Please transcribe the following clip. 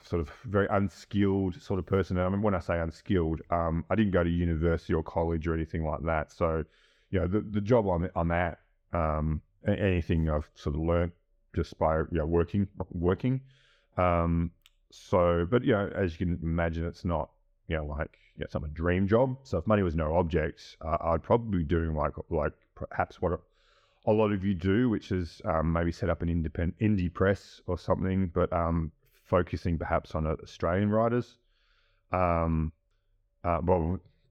sort of very unskilled sort of person and i mean when i say unskilled um, i didn't go to university or college or anything like that so you know the, the job i'm on that um anything i've sort of learned just by you know working working um so but you know as you can imagine it's not you know like you know, it's not a dream job so if money was no object uh, i'd probably be doing like like perhaps what. A, a lot of you do, which is um, maybe set up an independ- indie press or something, but um, focusing perhaps on Australian writers. Um, uh, well,